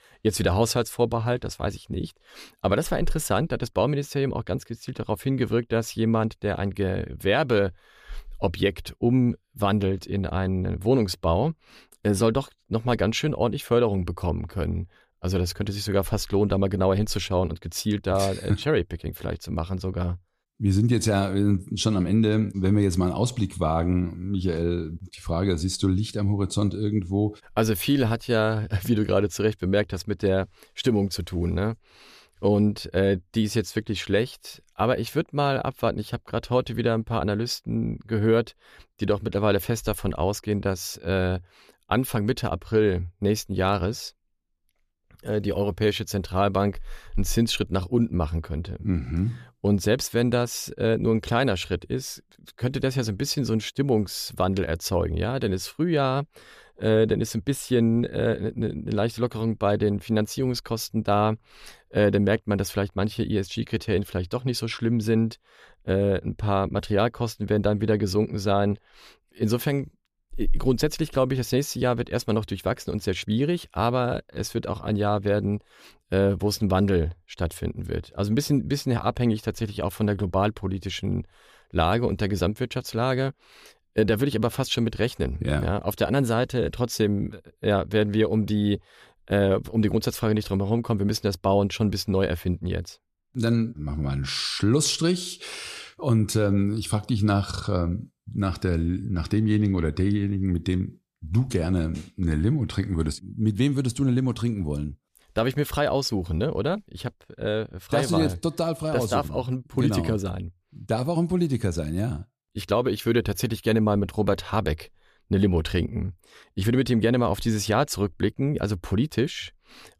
Jetzt wieder Haushaltsvorbehalt, das weiß ich nicht. Aber das war interessant, da hat das Bauministerium auch ganz gezielt darauf hingewirkt, dass jemand, der ein Gewerbeobjekt umwandelt in einen Wohnungsbau, äh, soll doch nochmal ganz schön ordentlich Förderung bekommen können. Also das könnte sich sogar fast lohnen, da mal genauer hinzuschauen und gezielt da äh, Cherrypicking vielleicht zu machen sogar. Wir sind jetzt ja sind schon am Ende. Wenn wir jetzt mal einen Ausblick wagen, Michael, die Frage, siehst du Licht am Horizont irgendwo? Also viel hat ja, wie du gerade zurecht bemerkt hast, mit der Stimmung zu tun. Ne? Und äh, die ist jetzt wirklich schlecht. Aber ich würde mal abwarten. Ich habe gerade heute wieder ein paar Analysten gehört, die doch mittlerweile fest davon ausgehen, dass äh, Anfang, Mitte April nächsten Jahres... Die Europäische Zentralbank einen Zinsschritt nach unten machen könnte. Mhm. Und selbst wenn das äh, nur ein kleiner Schritt ist, könnte das ja so ein bisschen so einen Stimmungswandel erzeugen. Ja, denn es Frühjahr, äh, dann ist ein bisschen äh, eine, eine leichte Lockerung bei den Finanzierungskosten da. Äh, dann merkt man, dass vielleicht manche ESG-Kriterien vielleicht doch nicht so schlimm sind. Äh, ein paar Materialkosten werden dann wieder gesunken sein. Insofern Grundsätzlich glaube ich, das nächste Jahr wird erstmal noch durchwachsen und sehr schwierig, aber es wird auch ein Jahr werden, wo es ein Wandel stattfinden wird. Also ein bisschen, bisschen abhängig tatsächlich auch von der globalpolitischen Lage und der Gesamtwirtschaftslage. Da würde ich aber fast schon mit rechnen. Ja. Ja, auf der anderen Seite trotzdem ja, werden wir um die, um die Grundsatzfrage nicht drum herumkommen. Wir müssen das bauen, schon ein bisschen neu erfinden jetzt. Dann machen wir mal einen Schlussstrich und ähm, ich frage dich nach. Ähm nach der, nach demjenigen oder derjenigen, mit dem du gerne eine Limo trinken würdest. Mit wem würdest du eine Limo trinken wollen? Darf ich mir frei aussuchen, ne? Oder? Ich habe äh, frei. das ist total frei Das aussuchen. darf auch ein Politiker genau. sein. Darf auch ein Politiker sein, ja. Ich glaube, ich würde tatsächlich gerne mal mit Robert Habeck eine Limo trinken. Ich würde mit ihm gerne mal auf dieses Jahr zurückblicken, also politisch.